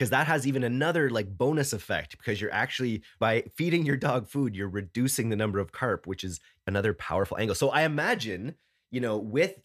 that has even another like bonus effect because you're actually by feeding your dog food you're reducing the number of carp which is another powerful angle so i imagine you know, with